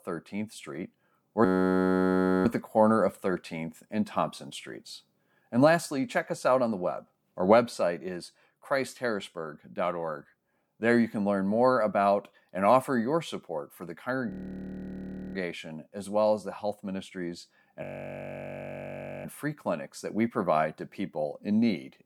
13th Street or at the corner of 13th and Thompson Streets. And lastly, check us out on the web. Our website is christharrisburg.org. There you can learn more about and offer your support for the congregation as well as the health ministries and free clinics that we provide to people in need